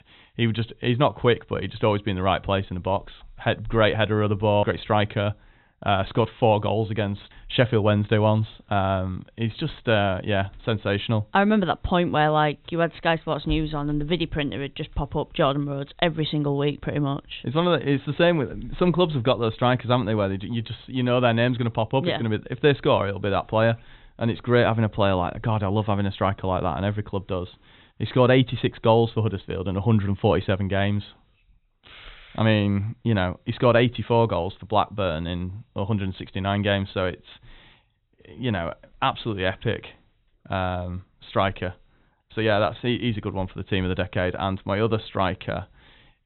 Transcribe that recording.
he would just he's not quick, but he would just always been in the right place in the box. Head, great header of the ball, great striker. Uh, scored four goals against Sheffield Wednesday once. He's um, just uh, yeah, sensational. I remember that point where like you had Sky Sports News on and the video printer would just pop up Jordan Rhodes every single week, pretty much. It's one of the. It's the same with some clubs have got those strikers, haven't they? Where they, you just you know their name's going to pop up. Yeah. It's going to be if they score, it'll be that player. And it's great having a player like that. God. I love having a striker like that, and every club does. He scored eighty-six goals for Huddersfield in hundred and forty-seven games i mean you know he scored 84 goals for blackburn in 169 games so it's you know absolutely epic um, striker so yeah that's he's a good one for the team of the decade and my other striker